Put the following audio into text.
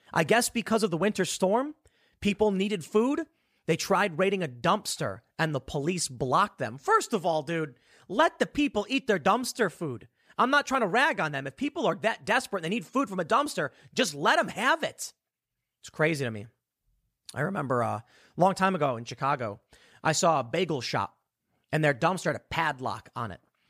I guess because of the winter storm. People needed food, they tried raiding a dumpster and the police blocked them. First of all, dude, let the people eat their dumpster food. I'm not trying to rag on them. If people are that desperate and they need food from a dumpster, just let them have it. It's crazy to me. I remember uh, a long time ago in Chicago, I saw a bagel shop and their dumpster had a padlock on it.